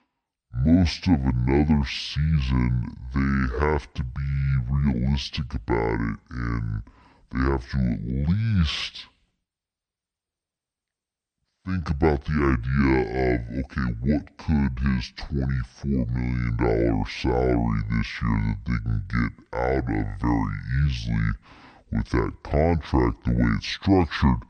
most of another season they have to be realistic about it and they have to at least think about the idea of okay what could his 24 million dollar salary this year that they can get out of very easily with that contract the way it's structured